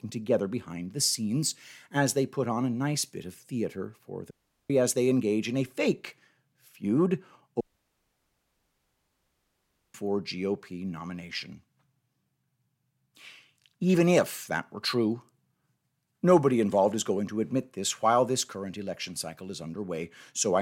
together behind the scenes as they put on a nice bit of theater for the country as they engage in a fake feud over 2024 GOP nomination. Even if that were true, nobody involved is going to admit this while this current election cycle is underway, so